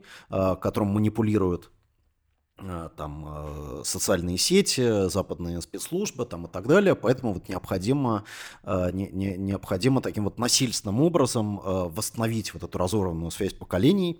э, которым манипулируют э, там э, социальные сети западные спецслужбы там и так далее поэтому вот необходимо э, не, необходимо таким вот насильственным образом э, восстановить вот эту разорванную связь поколений